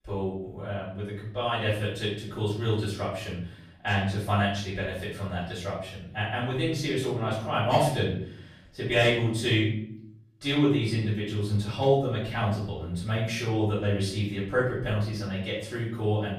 um, with a combined effort to, to cause real disruption and to financially benefit from that disruption. And, and within serious organized crime, often to be able to. Deal with these individuals and to hold them accountable and to make sure that they receive the appropriate penalties and they get through court and